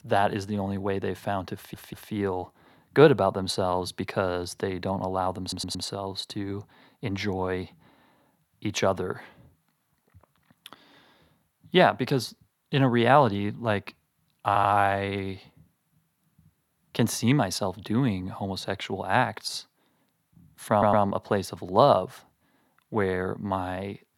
that is the only way they found to feel good about themselves because they don't allow themselves to enjoy each other. Yeah, because in a reality, like, I. Can see myself doing homosexual acts from a place of love where my